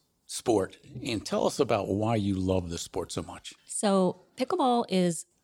Sport and tell us about why you love the sport so much. So pickleball is